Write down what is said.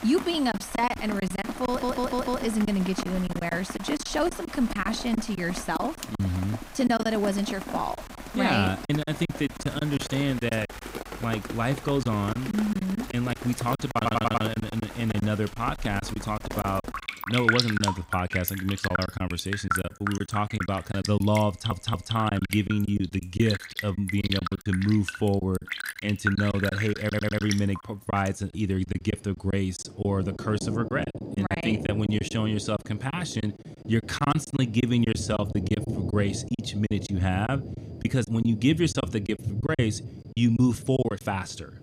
you being upset and resentful isn't going to get you anywhere. So just show some compassion to yourself mm-hmm. to know that it wasn't your fault yeah, uh, and I think that to understand that, like life goes on, mm-hmm. and like we talked about in, in in another podcast, we talked about, no, it wasn't another podcast I can mix all our conversations up, but we were talking about kind of the law of time giving you the gift of being able to move forward and to know that, hey, every minute provides either the gift of grace or the curse of regret. And right. I think that when you're showing yourself compassion, you're constantly giving yourself the gift of grace each minute you have because when you give yourself the gift of grace you move forward faster